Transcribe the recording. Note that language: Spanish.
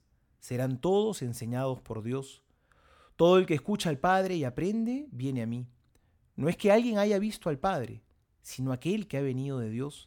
serán todos enseñados por Dios. Todo el que escucha al Padre y aprende, viene a mí. No es que alguien haya visto al Padre, sino aquel que ha venido de Dios,